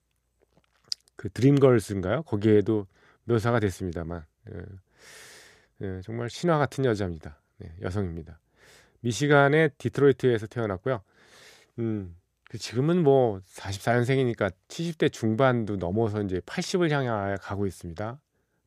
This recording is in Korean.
드림걸스인가요? 음, 그 거기에도 묘사가 됐습니다만 예, 예, 정말 신화 같은 여자입니다 예, 여성입니다. 미시간의 디트로이트에서 태어났고요. 음, 지금은 뭐 44년생이니까 70대 중반도 넘어서 이제 80을 향해 가고 있습니다.